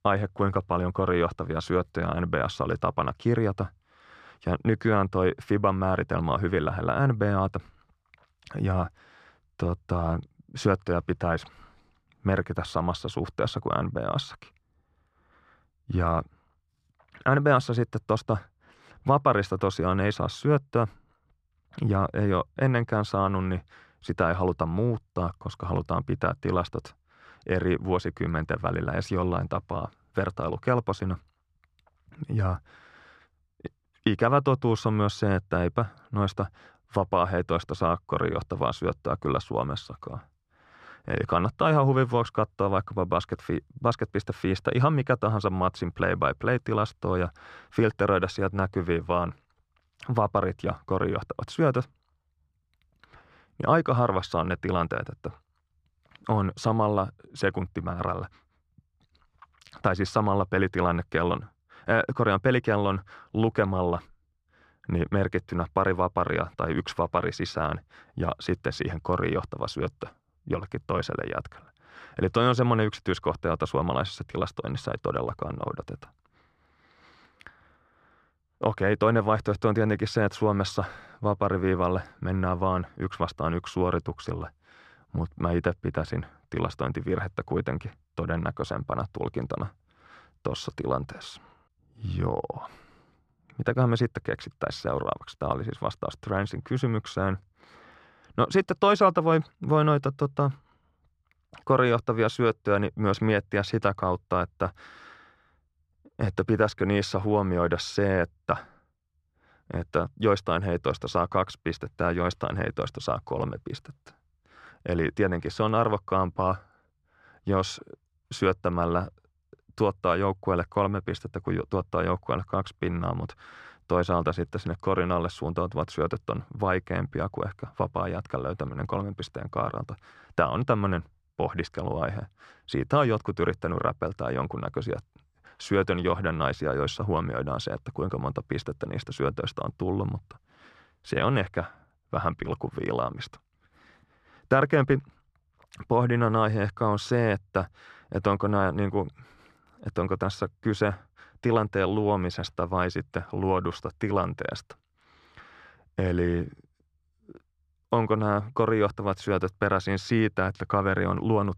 aihe, kuinka paljon korjohtavia syöttöjä NBAssa oli tapana kirjata. Ja nykyään toi FIBAn määritelmä on hyvin lähellä NBAta. Ja tota, syöttöjä pitäisi merkitä samassa suhteessa kuin NBA:ssakin. Ja NBA:ssa sitten tuosta vaparista tosiaan ei saa syöttöä ja ei ole ennenkään saanut, niin sitä ei haluta muuttaa, koska halutaan pitää tilastot eri vuosikymmenten välillä edes jollain tapaa vertailukelpoisina. Ja ikävä totuus on myös se, että eipä noista vapaa-heitoista saa korjohtavaa syöttää kyllä Suomessakaan. Ei kannattaa ihan huvin vuoksi katsoa vaikkapa basket.fiistä ihan mikä tahansa matsin play-by-play tilastoa ja filtteröidä sieltä näkyviin vaan vaparit ja korjohtavat syötöt. Ja aika harvassa on ne tilanteet, että on samalla sekuntimäärällä tai siis samalla pelitilanne kellon, äh, pelikellon lukemalla niin merkittynä pari vaparia tai yksi vapari sisään ja sitten siihen korjohtava syöttö jollekin toiselle jätkälle. Eli toi on semmoinen yksityiskohta, jota suomalaisessa tilastoinnissa ei todellakaan noudateta. Okei, toinen vaihtoehto on tietenkin se, että Suomessa vapariviivalle mennään vaan yksi vastaan yksi suorituksille, mutta mä itse pitäisin tilastointivirhettä kuitenkin todennäköisempänä tulkintana tuossa tilanteessa. Joo. Mitäköhän me sitten keksittäisiin seuraavaksi? Tämä oli siis vastaus Transin kysymykseen. No sitten toisaalta voi, voi noita tota, syöttöjä niin myös miettiä sitä kautta, että, että pitäisikö niissä huomioida se, että, että joistain heitoista saa kaksi pistettä ja joistain heitoista saa kolme pistettä. Eli tietenkin se on arvokkaampaa, jos syöttämällä tuottaa joukkueelle kolme pistettä, kuin tuottaa joukkueelle kaksi pinnaa, mutta toisaalta sitten sinne korin alle suuntautuvat syötöt on vaikeampia kuin ehkä vapaa jatkan löytäminen kolmen pisteen kaaralta. Tämä on tämmöinen pohdiskeluaihe. Siitä on jotkut yrittänyt räpeltää jonkunnäköisiä syötön johdannaisia, joissa huomioidaan se, että kuinka monta pistettä niistä syötöistä on tullut, mutta se on ehkä vähän pilkuviilaamista. viilaamista. Tärkeämpi pohdinnan aihe ehkä on se, että, että onko nämä niin kuin, että onko tässä kyse tilanteen luomisesta vai sitten luodusta tilanteesta. Eli onko nämä korijohtavat syötöt peräisin siitä, että kaveri on